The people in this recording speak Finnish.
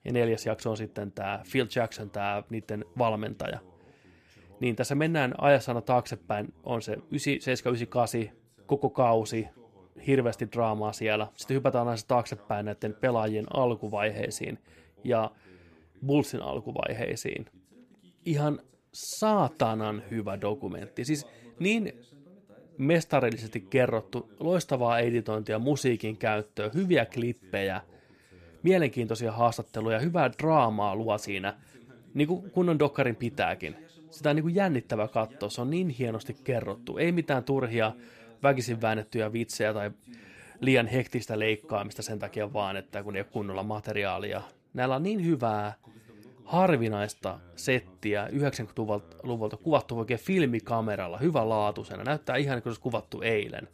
ja neljäs jakso on sitten tämä Phil Jackson, tämä niiden valmentaja. Niin tässä mennään ajassa taaksepäin, on se 798 koko kausi, hirveästi draamaa siellä. Sitten hypätään aina taaksepäin näiden pelaajien alkuvaiheisiin ja Bullsin alkuvaiheisiin. Ihan saatanan hyvä dokumentti. Siis niin Mestarillisesti kerrottu, loistavaa editointia, musiikin käyttöä, hyviä klippejä, mielenkiintoisia haastatteluja, hyvää draamaa luo siinä. Niinku kunnon dokkarin pitääkin. Sitä on niinku jännittävä katto, se on niin hienosti kerrottu. Ei mitään turhia väkisin väännettyjä vitsejä tai liian hektistä leikkaamista sen takia vaan, että kun ei ole kunnolla materiaalia. Näillä on niin hyvää harvinaista settiä 90-luvulta kuvattu oikein filmikameralla, hyvä Näyttää ihan kuin olisi kuvattu eilen